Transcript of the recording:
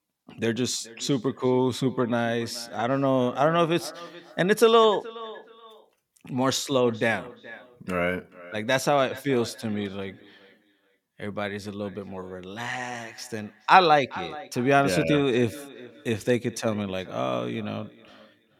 They're just super cool, super nice. I don't know, I don't know if it's and it's a little more slowed down, right like that's how it feels to me like everybody's a little bit more relaxed, and I like it to be honest yeah. with you if if they could tell me like, oh, you know,